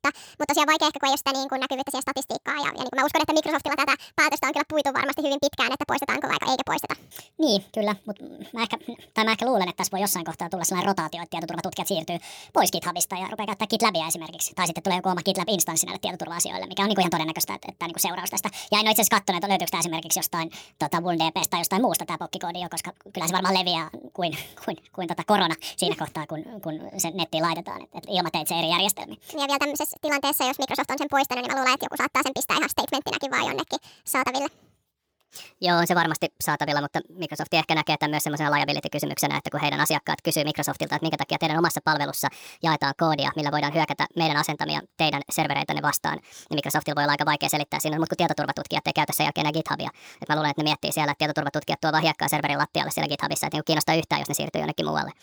mutta tosiaan vaikea ehkä, kun ei ole sitä niin kuin näkyvyyttä siihen statistiikkaa ja, ja, niin kuin mä uskon, että Microsoftilla tätä päätöstä on kyllä puitu varmasti hyvin pitkään, että poistetaanko vaikka eikä poisteta. Niin, kyllä, mutta mä ehkä, tai mä ehkä luulen, että tässä voi jossain kohtaa tulla sellainen rotaatio, että tietoturvatutkijat siirtyy pois GitHubista ja rupeaa käyttämään GitLabia esimerkiksi, tai sitten tulee joku oma GitLab-instanssi näille tietoturva-asioille, mikä on niinku ihan todennäköistä, että, tämä niinku seuraus tästä. Ja en ole itse asiassa katsonut, löytyykö tämä esimerkiksi jostain tota WNDPsta, tai jostain muusta tämä pokkikoodi jo, koska kyllä se varmaan leviää kuin, kuin, kuin tota korona siinä kohtaa, kun, kun se nettiin laitetaan, että et, et se eri järjestelmi. Ja vielä tämmöisessä tilanteessa, jos Microsoft on sen poistanut, niin mä luulen, että joku saattaa sen pistää ihan statementtinäkin vaan jonnekin saataville. Joo, on se varmasti saatavilla, mutta Microsoft ehkä näkee tämän myös sellaisena Liability-kysymyksenä, että kun heidän asiakkaat kysyy Microsoftilta, että minkä takia teidän omassa palvelussa jaetaan koodia, millä voidaan hyökätä meidän asentamia teidän servereitänne vastaan, niin Microsoftilla voi olla aika vaikea selittää siinä, on, mutta kun tietoturvatutkijat ei käytä sen jälkeen enää GitHubia, että mä luulen, että ne miettii siellä, että tietoturvatutkijat tuo vaan hiekkaa serverin lattialle siellä GitHubissa, että niinku kiinnostaa yhtään, jos ne siirtyy jonnekin muualle.